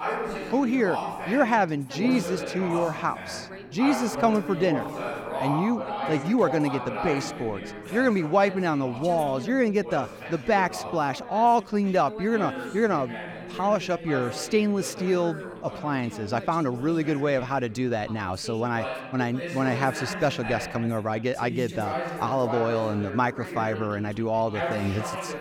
Who here? You're having Jesus to your house. Jesus coming for dinner. And you like you are going to get the baseboards. You're going to be wiping down the walls. You're going to get the the backsplash all cleaned up. You're gonna you're gonna polish up your stainless steel appliances. I found a really good way of how to do that now. So when I when I when I have some special guests coming over, I get I get the olive oil and the microfiber and I do all the things. It's it's